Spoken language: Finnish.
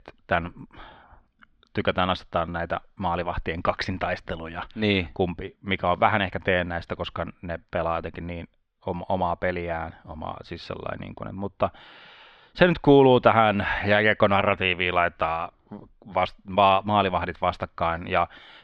tämän tykätään asettaa näitä maalivahtien kaksintaisteluja, niin. kumpi, mikä on vähän ehkä teen näistä, koska ne pelaa jotenkin niin omaa peliään, omaa siis mutta se nyt kuuluu tähän jäkekon narratiiviin laittaa vast, maalivahdit vastakkain ja